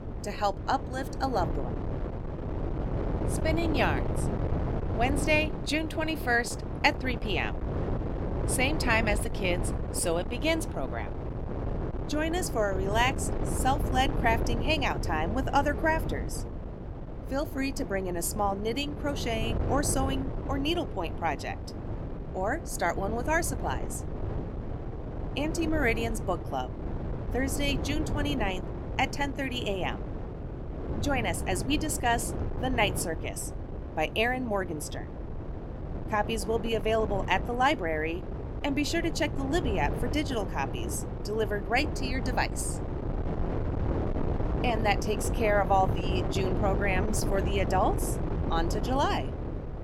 to help uplift a loved one spinning yarns wednesday june 21st at 3 p.m same time as the kids so it begins program join us for a relaxed self-led crafting hangout time with other crafters feel free to bring in a small knitting crocheting or sewing or needlepoint project or start one with our supplies anti-meridian's book club Thursday, June 29th at 10:30 a.m. Join us as we discuss The Night Circus by Erin Morgenstern. Copies will be available at the library and be sure to check the Libby app for digital copies delivered right to your device. And that takes care of all the June programs for the adults. On to July.